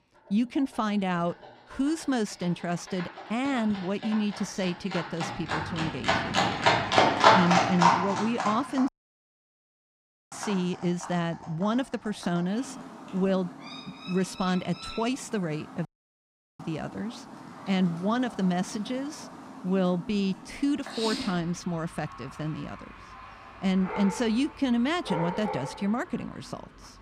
you can find out who's most interested and what you need to say to get those people to engage with you. And, and what we often see is that one of the personas will respond at twice the rate of the others. And one of the messages will be two to four times more effective than the others. And, and so you can imagine what that does to your marketing results.